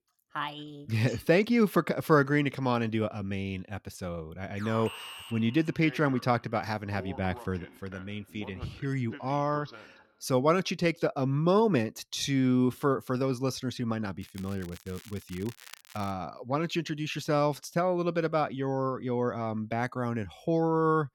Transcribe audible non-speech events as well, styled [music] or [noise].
Hi. [laughs] Thank you for for agreeing to come on and do a, a main episode. I, I know when you did the Patreon, we talked about having to have you back for the, for the main feed, and here you are. So why don't you take the, a moment to for, for those listeners who might not be familiar with it, with you? Uh, why don't you introduce yourself? To tell a little bit about your your um, background in horror